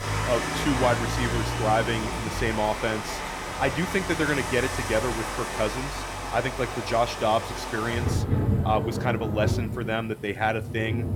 of two wide receivers thriving in the same offense. I do think that they're going to get it together with Kirk Cousins. I think like the Josh Dobbs experience uh, was kind of a lesson for them that they had a thing